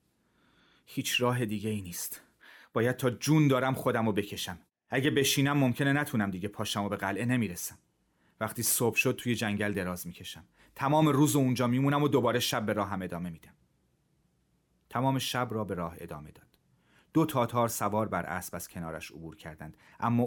هیچ راه دیگه ای نیست. باید تا جون دارم خودم رو بکشم. اگه بشینم ممکنه نتونم دیگه پاشم و به قلعه نمیرسم. وقتی صبح شد توی جنگل دراز میکشم تمام روز و اونجا میمونم و دوباره شب به راه هم ادامه میدم تمام شب را به راه ادامه داد دو تاتار سوار بر اسب از کنارش عبور کردند اما